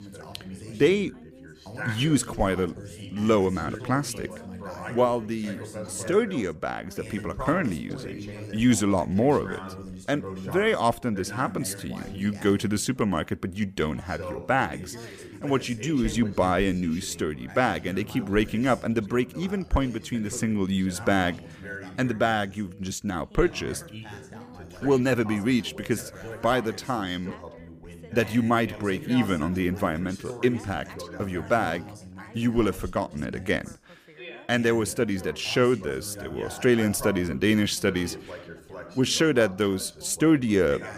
they use quite a low amount of plastic, while the sturdier bags that people are currently using use a lot more of it and very often this happens to you you go to the supermarket but you don't have your bags and what you do is you buy a new sturdy bag and they keep breaking up and the break even point between the single use bag and the bag you've just now purchased will never be reached because by the time that you might break even on the environmental impact of your bag you will have forgotten it again and there were studies that showed this there were Australian studies and Danish studies which show that those sturdier